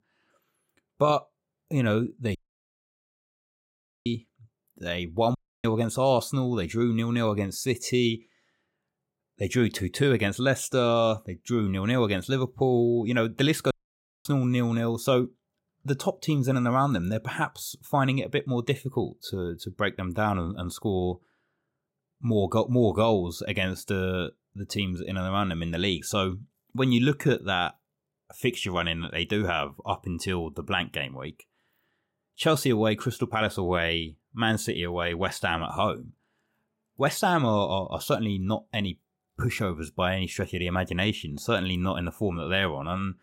But, you know, they They won nil against Arsenal. They drew 0 0 against City. They drew 2 2 against Leicester. They drew 0 0 against Liverpool. You know, the list goes Arsenal 0 0. So the top teams in and around them, they're perhaps finding it a bit more difficult to to break them down and, and score more go- more goals against uh, the teams in and around them in the league. So when you look at that fixture running that they do have up until the blank game week. Chelsea away, Crystal Palace away, Man City away, West Ham at home. West Ham are, are, are certainly not any pushovers by any stretch of the imagination. Certainly not in the form that they're on. And